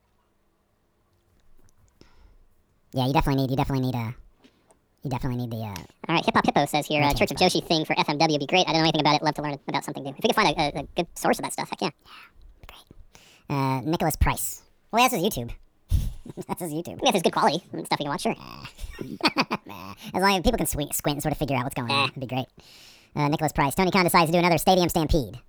yeah you definitely need you definitely need a uh, you definitely need the uh, all right hip hop hippo says here uh, church Spot. of joshi thing for f m w be great i don't know anything about it love to learn about something new if we can find a, a, a good source of that stuff heck yeah yeah be great uh nicholas price well yeah, this his youtube that's his youtube i mean if there's good quality stuff we can watch sure uh. as long as people can sw- squint and sort of figure out what's going ah. on it'd be great uh, Nicholas Price, Tony Khan decides to do another stadium stampede